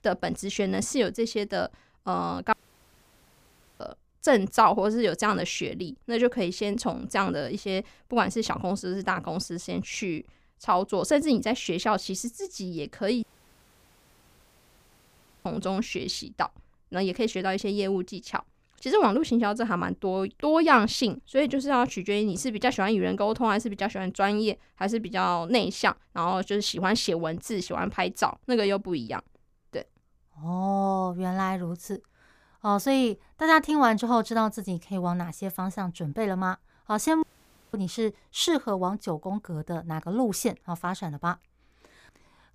的本职学呢是有这些的，呃，刚证照或者是有这样的学历，那就可以先从这样的一些，不管是小公司是大公司，先去操作。甚至你在学校，其实自己也可以从中学习到，那也可以学到一些业务技巧。其实网络行销这还蛮多多样性，所以就是要取决于你是比较喜欢与人沟通，还是比较喜欢专业，还是比较内向，然后就是喜欢写文字，喜欢拍照，那个又不一样。对，哦，原来如此。哦，所以大家听完之后，知道自己可以往哪些方向准备了吗？好、哦，先摸你是适合往九宫格的哪个路线，好、哦，发展了吧